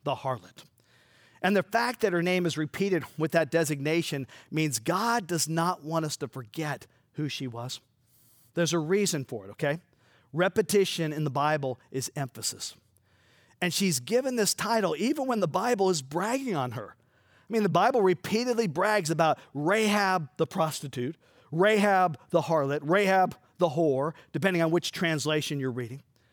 the harlot. And the fact that her name is repeated with that designation means God does not want us to forget who she was. There's a reason for it, okay? Repetition in the Bible is emphasis. And she's given this title even when the Bible is bragging on her. I mean, the Bible repeatedly brags about Rahab the prostitute, Rahab the harlot, Rahab the whore, depending on which translation you're reading.